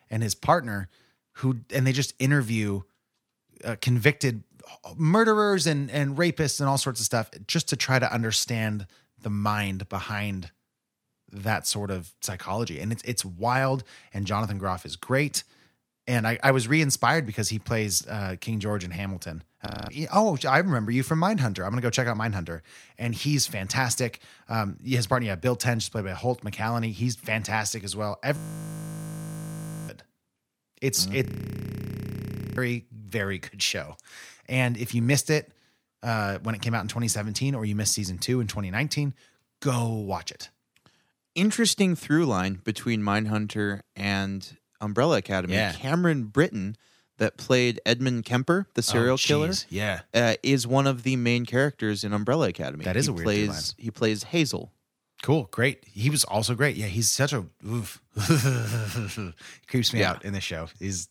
and his partner who and they just interview uh, convicted murderers and and rapists and all sorts of stuff just to try to understand the mind behind that sort of psychology and it's it's wild and Jonathan Groff is great. And I, I was re inspired because he plays uh, King George and Hamilton. And like, oh I remember you from Mindhunter. I'm gonna go check out Mindhunter. And he's fantastic. Um he has part yeah Bill Tench played by Holt McAlany. He's fantastic as well. Everybody's good. It's mm-hmm. it's very, very good show. And if you missed it uh, when it came out in 2017 or you missed season two in 2019, go watch it. Interesting through line between Mindhunter and Umbrella Academy. Yeah. Cameron Britton, that played Edmund Kemper, the serial oh, killer, Yeah, uh, is one of the main characters in Umbrella Academy. That is he a weird line. He plays Hazel. Cool. Great. He was also great. Yeah, he's such a oof. creeps me yeah. out in the show. He's